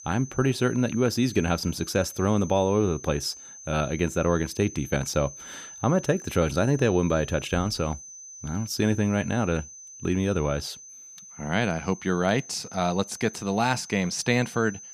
I'm pretty certain that USC is going to have some success throwing the ball over the place uh, against that Oregon State defense. So, I'm going to take the Trojans. I think they'll win by a touchdown. So, I don't see anything right now to lead me otherwise. All right. I hope you're right. Uh, let's get to the last game Stanford